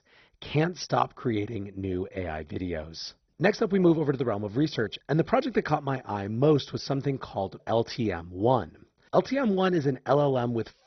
Can't stop creating new AI videos." Next up, we move over to the realm of research. And the project that caught my eye most was something called LTM1. LTM1 is an LLM with